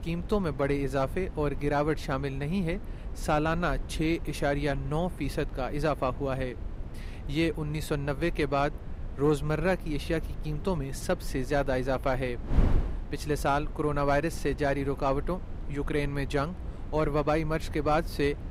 قیمتوں میں بڑے اضافے اور گراوٹ شامل نہیں ہے سالانہ چھ اشاریہ نو فیصد کا اضافہ ہوا ہے یہ انیس سو نوے کے بعد روزمرہ کی اشیاء کی قیمتوں میں سب سے زیادہ اضافہ ہے پچھلے سال کرونا وائرس سے جاری رکاوٹوں یوکرین میں جنگ اور وبائی مرچ کے بعد سے